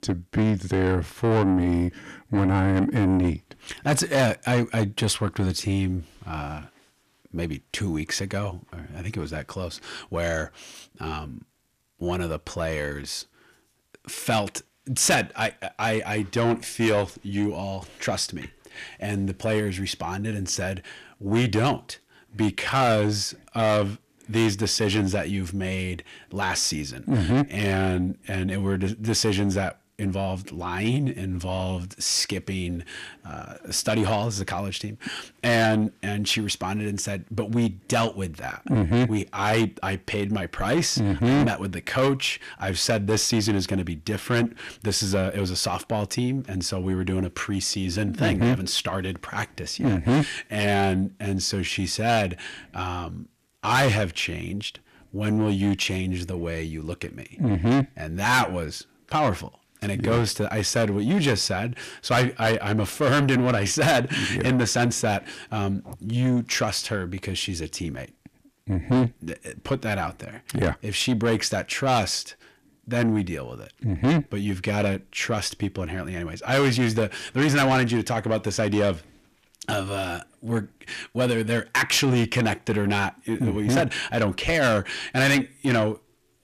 to be there for me when i am in need. That's uh, I, I just worked with a team uh, maybe two weeks ago. i think it was that close where um, one of the players felt said I, I I don't feel you all trust me and the players responded and said we don't because of these decisions that you've made last season mm-hmm. and and it were decisions that involved lying involved skipping uh, study halls as a college team and and she responded and said but we dealt with that mm-hmm. we i i paid my price mm-hmm. I met with the coach i've said this season is going to be different this is a it was a softball team and so we were doing a preseason thing mm-hmm. we haven't started practice yet mm-hmm. and and so she said um, i have changed when will you change the way you look at me mm-hmm. and that was powerful and it yeah. goes to, I said what you just said. So I, I, I'm i affirmed in what I said yeah. in the sense that um, you trust her because she's a teammate. Mm-hmm. Th- put that out there. Yeah. If she breaks that trust, then we deal with it. Mm-hmm. But you've got to trust people inherently anyways. I always use the, the reason I wanted you to talk about this idea of, of uh, we're, whether they're actually connected or not, mm-hmm. what you said, I don't care. And I think, you know,